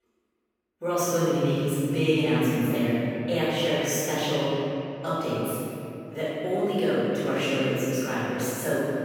We're also going to be making some big announcements there and sharing special updates that only go to our show notes subscribers. So